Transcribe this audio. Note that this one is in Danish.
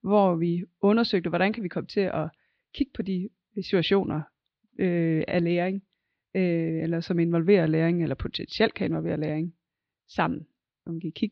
hvor vi undersøgte, hvordan kan vi komme til at kigge på de situationer øh, af læring, øh, eller som involverer læring, eller potentielt kan involvere læring sammen. om vi kan